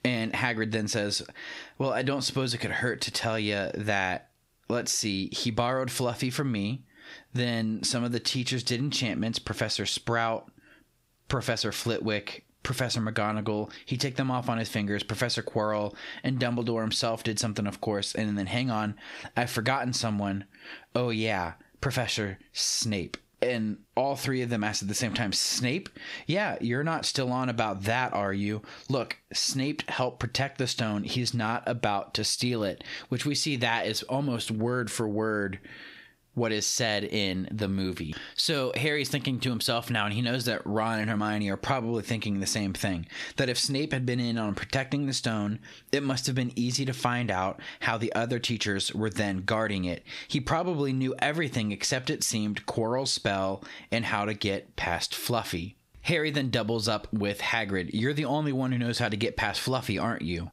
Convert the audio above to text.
and Hagrid then says, Well, I don't suppose it could hurt to tell you that. Let's see. He borrowed Fluffy from me. Then some of the teachers did enchantments. Professor Sprout, Professor Flitwick, Professor McGonagall. He took them off on his fingers. Professor Quirrell and Dumbledore himself did something, of course. And then, hang on, I've forgotten someone. Oh yeah, Professor Snape. And all three of them asked at the same time, Snape. Yeah, you're not still on about that, are you? Look, Snape helped protect the stone. He's not about to steal it, which we see that is almost word for word what is said in the movie. So Harry's thinking to himself now and he knows that Ron and Hermione are probably thinking the same thing, that if Snape had been in on protecting the stone, it must have been easy to find out how the other teachers were then guarding it. He probably knew everything except it seemed coral spell and how to get past Fluffy. Harry then doubles up with Hagrid. You're the only one who knows how to get past Fluffy, aren't you?